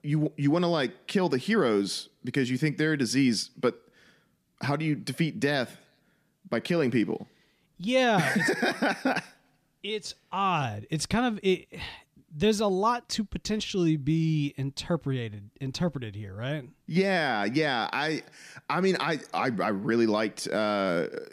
you you want to like kill the heroes because you think they're a disease? But how do you defeat death by killing people? Yeah. It's odd. It's kind of it there's a lot to potentially be interpreted interpreted here, right? Yeah, yeah. I I mean, I I, I really liked uh,